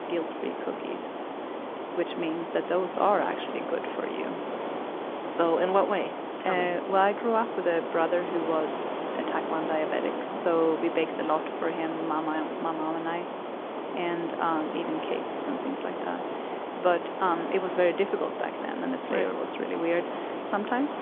guilt free cookies, which means that those are actually good for you. So, in what way? Uh, well, I grew up with a brother who was a type 1 diabetic. Mm-hmm. So we baked a lot for him, my mom and I, mm-hmm. and um, even cakes and things like that. But um, it was very difficult back then, and the flavor right. was really weird sometimes.